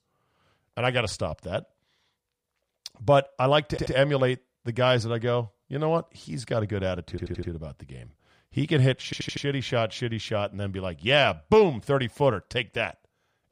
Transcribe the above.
And I got to stop that. But I like to emulate the guys that I go, you know what? He's got a good attitude about the game. He can hit shitty shot, shitty shot, and then be like, yeah, boom, 30 footer, take that,